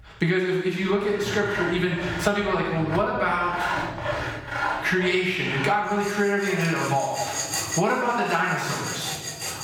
Because if, if you look at scripture, even some people are like, well, what about creation? Did God really create everything or did it evolve? What about the dinosaurs?